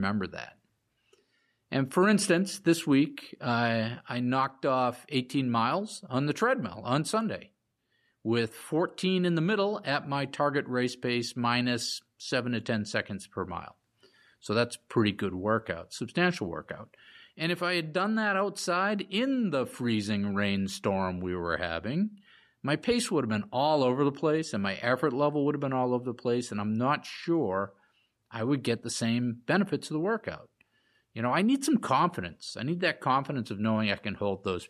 that. And for instance, this week I, I knocked off 18 miles on the treadmill on Sunday, with 14 in the middle at my target race pace minus seven to 10 seconds per mile. So that's pretty good workout, substantial workout. And if I had done that outside in the freezing rainstorm we were having, my pace would have been all over the place, and my effort level would have been all over the place, and I'm not sure I would get the same benefits of the workout you know i need some confidence i need that confidence of knowing i can hold those